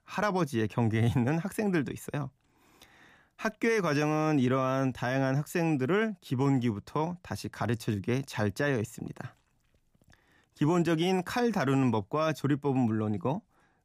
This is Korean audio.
할아버지의 경계에 있는 학생들도 있어요. 학교의 과정은 이러한 다양한 학생들을 기본기부터 다시 가르쳐 주게 잘 짜여 있습니다. 기본적인 칼 다루는 법과 조리법은 물론이고